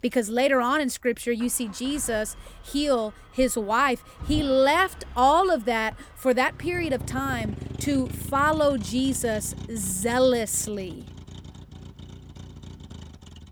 because later on in Scripture you see Jesus heal his wife. He left all of that for that period of time to follow Jesus zealously.